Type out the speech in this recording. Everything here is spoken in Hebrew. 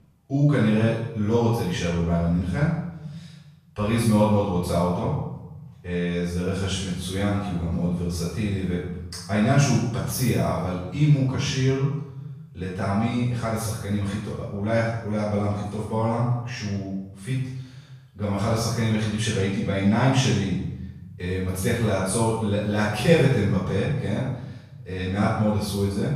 הוא כנראה לא רוצה להישאר בביירן מינכן. פריז מאוד מ- מאוד רוצה אותו. Uh, זה רכש מצוין, כי הוא גם מאוד ורסטילי. והעניין שהוא פציע, אבל אם הוא כשיר, לטעמי, אחד השחקנים הכי טוב, אולי, אולי הבלם הכי טוב בעולם, שהוא פיט. גם אחד השחקנים היחידים שראיתי בעיניים שלי, uh, מצליח לעצור, ל- לעכב אתם בפה, כן? Uh, מעט מאוד עשו את זה.